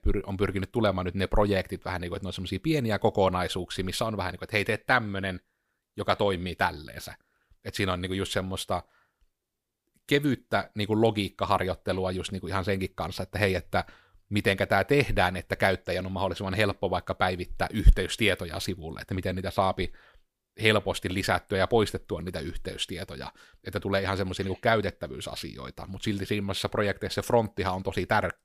on pyrkinyt tulemaan nyt ne projektit vähän niin kuin, että semmoisia pieniä kokonaisuuksia, missä on vähän niin kuin, että hei, tee tämmöinen, joka toimii tälleensä. Että siinä on just semmoista, kevyttä niin kuin logiikkaharjoittelua just niin kuin ihan senkin kanssa, että hei, että miten tämä tehdään, että käyttäjän on mahdollisimman helppo vaikka päivittää yhteystietoja sivulle, että miten niitä saapi helposti lisättyä ja poistettua niitä yhteystietoja, että tulee ihan semmoisia niin käytettävyysasioita, mutta silti semmoisessa projekteissa se fronttihan on tosi